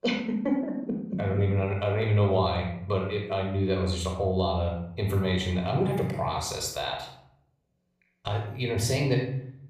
I don't even I don't even know why, but it, I knew that was just a whole lot of information. I'm gonna have to process that. Uh, you know, saying that